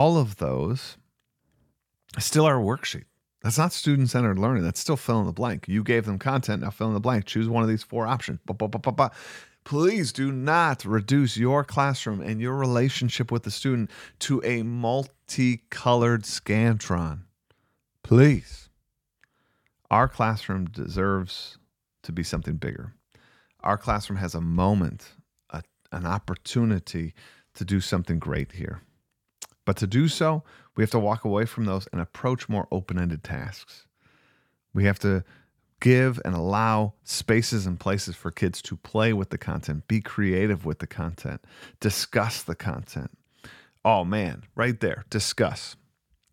of those are still are worksheets. That's not student centered learning. That's still fill in the blank. You gave them content, now fill in the blank. Choose one of these four options. Ba-ba-ba-ba-ba. Please do not reduce your classroom and your relationship with the student to a multicolored Scantron. Please. Our classroom deserves to be something bigger. Our classroom has a moment, a, an opportunity to do something great here. But to do so, we have to walk away from those and approach more open ended tasks. We have to give and allow spaces and places for kids to play with the content, be creative with the content, discuss the content. Oh man, right there, discuss.